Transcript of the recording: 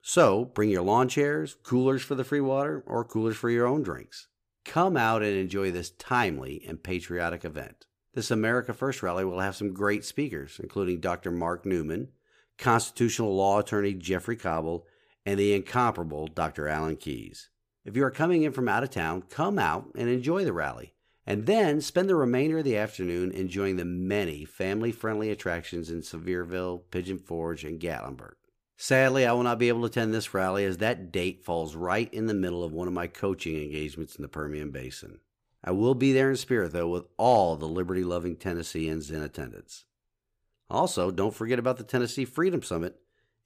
So bring your lawn chairs, coolers for the free water, or coolers for your own drinks. Come out and enjoy this timely and patriotic event. This America First rally will have some great speakers, including Dr. Mark Newman, Constitutional law attorney Jeffrey Cobble and the incomparable Dr. Alan Keyes. If you are coming in from out of town, come out and enjoy the rally and then spend the remainder of the afternoon enjoying the many family friendly attractions in Sevierville, Pigeon Forge, and Gatlinburg. Sadly, I will not be able to attend this rally as that date falls right in the middle of one of my coaching engagements in the Permian Basin. I will be there in spirit though with all the liberty loving Tennesseans in attendance. Also, don't forget about the Tennessee Freedom Summit.